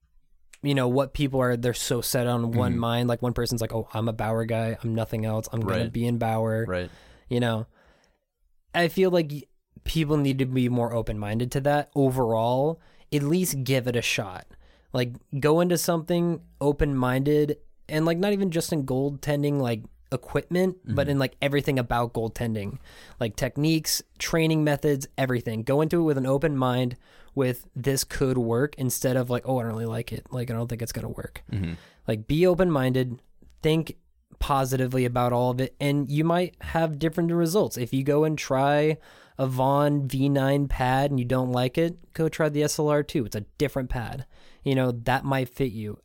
you know what people are—they're so set on one mm-hmm. mind. Like one person's like, "Oh, I'm a Bauer guy. I'm nothing else. I'm right. gonna be in Bauer." Right. You know, I feel like people need to be more open-minded to that. Overall, at least give it a shot. Like go into something open-minded, and like not even just in tending like equipment, mm-hmm. but in like everything about tending. like techniques, training methods, everything. Go into it with an open mind with this could work instead of like oh i don't really like it like i don't think it's going to work mm-hmm. like be open-minded think positively about all of it and you might have different results if you go and try a vaughn v9 pad and you don't like it go try the slr2 it's a different pad you know that might fit you